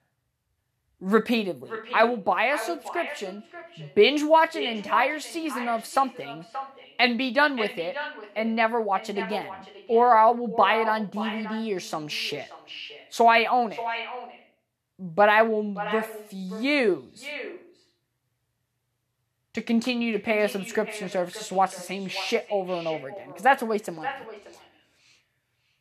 repeatedly. I will buy a subscription, binge-watch an entire season of something and be done with it and never watch it again or i will buy it on dvd or some shit so i own it but i will refuse to continue to pay a subscription service just to watch the same shit over and over again because that's a waste of money